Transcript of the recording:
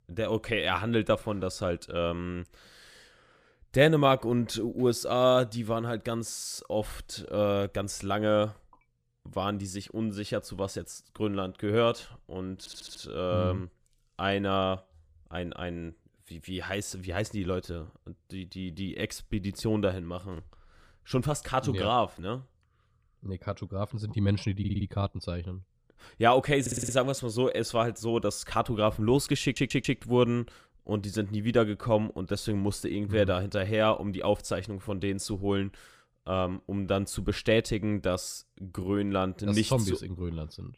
der, okay, er handelt davon, dass halt ähm, Dänemark und USA, die waren halt ganz oft, äh, ganz lange waren die sich unsicher, zu was jetzt Grönland gehört. Und äh, mhm. einer, ein, ein, wie, wie, heißt, wie heißen die Leute, die, die die Expedition dahin machen? Schon fast Kartograf, ja. ne? Ne, Kartografen sind die Menschen, die die Karten zeichnen. Ja, okay, sagen wir es mal so: Es war halt so, dass Kartografen losgeschickt wurden und die sind nie wiedergekommen und deswegen musste irgendwer mhm. da hinterher, um die Aufzeichnung von denen zu holen, um dann zu bestätigen, dass Grönland dass nicht. Zombies so in Grönland sind.